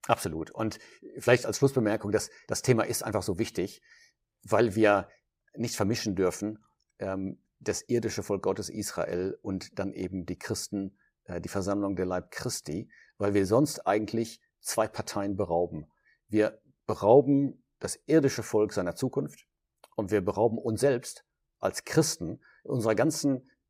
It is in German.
Absolut. Und vielleicht als Schlussbemerkung, dass das Thema ist einfach so wichtig, weil wir nicht vermischen dürfen ähm, das irdische Volk Gottes Israel und dann eben die Christen, äh, die Versammlung der Leib Christi, weil wir sonst eigentlich zwei Parteien berauben. Wir berauben das irdische Volk seiner Zukunft und wir berauben uns selbst, als Christen unserer ganzen